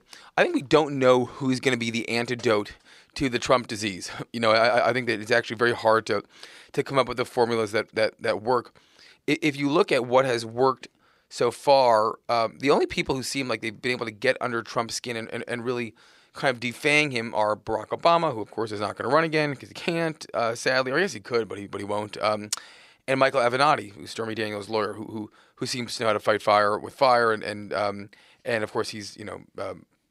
i think we don't know who's going to be the antidote to the trump disease you know I, I think that it's actually very hard to to come up with the formulas that that that work if you look at what has worked so far, um, the only people who seem like they've been able to get under Trump's skin and and, and really kind of defang him are Barack Obama, who of course is not going to run again because he can't, uh, sadly. Or yes he could, but he but he won't. Um, and Michael Avenatti, who's Stormy Daniel's lawyer, who, who who seems to know how to fight fire with fire, and, and um and of course he's you know um,